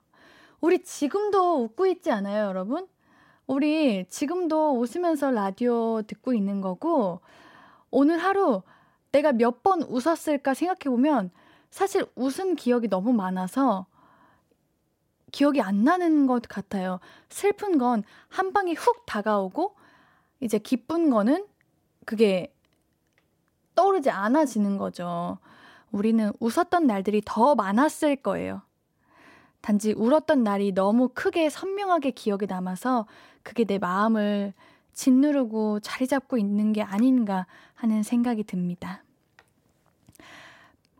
우리 지금도 웃고 있지 않아요, 여러분? 우리 지금도 웃으면서 라디오 듣고 있는 거고, 오늘 하루 내가 몇번 웃었을까 생각해 보면, 사실 웃은 기억이 너무 많아서, 기억이 안 나는 것 같아요. 슬픈 건한 방에 훅 다가오고, 이제 기쁜 거는 그게 떠오르지 않아지는 거죠. 우리는 웃었던 날들이 더 많았을 거예요. 단지 울었던 날이 너무 크게 선명하게 기억에 남아서 그게 내 마음을 짓누르고 자리 잡고 있는 게 아닌가 하는 생각이 듭니다.